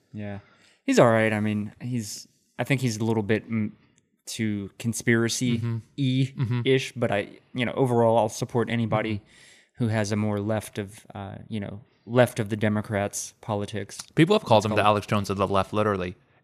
Yeah, he's all right. I mean, he's. I think he's a little bit m- too conspiracy e ish, mm-hmm. mm-hmm. but I you know overall I'll support anybody mm-hmm. who has a more left of uh, you know. Left of the Democrats, politics. People have called him the it. Alex Jones of the left, literally.